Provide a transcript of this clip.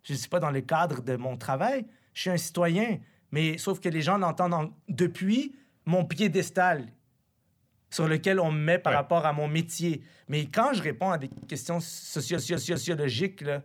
je ne suis pas dans le cadre de mon travail. Je suis un citoyen, mais sauf que les gens l'entendent en... depuis mon piédestal sur lequel on me met par ouais. rapport à mon métier. Mais quand je réponds à des questions sociologiques,